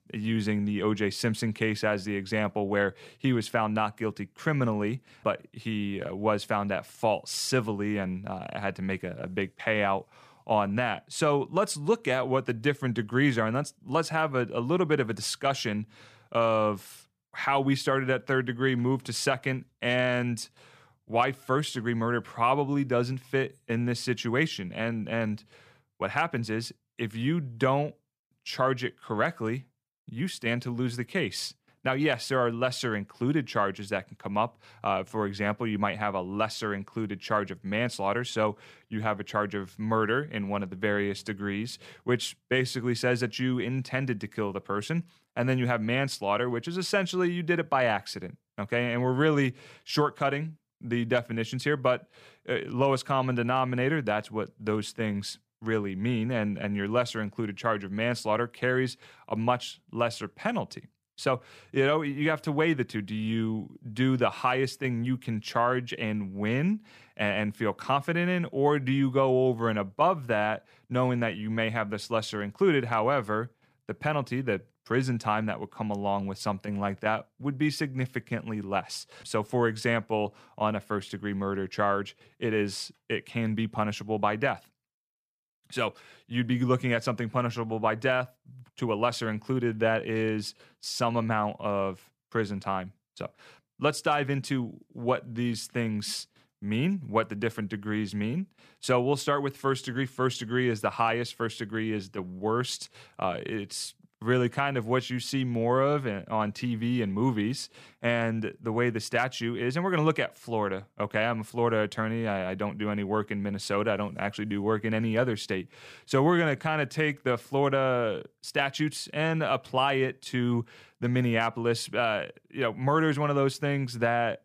using the O.J. Simpson case as the example where he was found not guilty criminally, but he was found at fault civilly and uh, had to make a, a big payout on that. So let's look at what the different degrees are, and let's let's have a, a little bit of a discussion of how we started at third degree, moved to second, and why first degree murder probably doesn't fit in this situation, and. and what happens is, if you don't charge it correctly, you stand to lose the case. Now, yes, there are lesser included charges that can come up. Uh, for example, you might have a lesser included charge of manslaughter. So you have a charge of murder in one of the various degrees, which basically says that you intended to kill the person, and then you have manslaughter, which is essentially you did it by accident. Okay, and we're really shortcutting the definitions here, but lowest common denominator. That's what those things really mean and, and your lesser included charge of manslaughter carries a much lesser penalty so you know you have to weigh the two do you do the highest thing you can charge and win and feel confident in or do you go over and above that knowing that you may have this lesser included however the penalty the prison time that would come along with something like that would be significantly less so for example on a first degree murder charge it is it can be punishable by death so you'd be looking at something punishable by death to a lesser included that is some amount of prison time so let's dive into what these things mean what the different degrees mean so we'll start with first degree first degree is the highest first degree is the worst uh, it's really kind of what you see more of on tv and movies and the way the statute is and we're going to look at florida okay i'm a florida attorney I, I don't do any work in minnesota i don't actually do work in any other state so we're going to kind of take the florida statutes and apply it to the minneapolis uh, you know murder is one of those things that